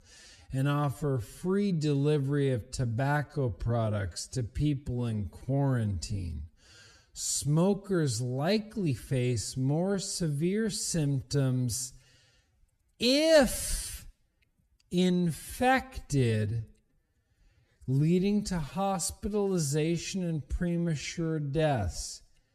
and offer free delivery of tobacco products to people in quarantine. Smokers likely face more severe symptoms if infected, leading to hospitalization and premature deaths.